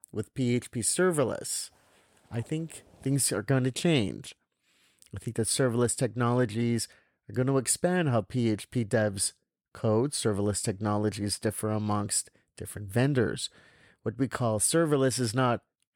with PHP serverless. I think things are going to change. I think that serverless technologies are going to expand how PHP devs code. Serverless technologies differ amongst different vendors. What we call serverless is not